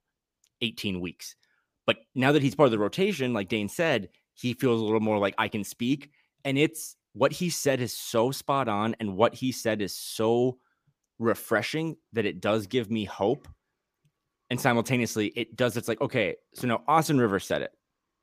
18 weeks. But now that he's part of the rotation, like Dane said, he feels a little more like I can speak. And it's what he said is so spot on. And what he said is so refreshing that it does give me hope. And simultaneously, it does. It's like, okay, so now Austin Rivers said it.